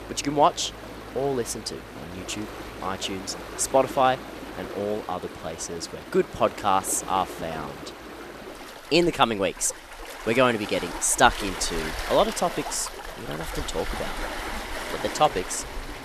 which you can watch or listen to on YouTube, iTunes, Spotify, and all other places where good podcasts are found. In the coming weeks, we're going to be getting stuck into a lot of topics we don't often talk about, but the topics